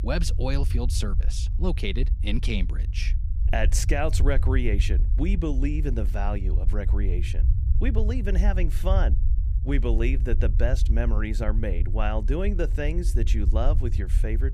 Webb's Oil Field Service, located in Cambridge. At Scouts Recreation, we believe in the value of recreation, we believe in having fun. We believe that the best memories are made while doing the things that you love with your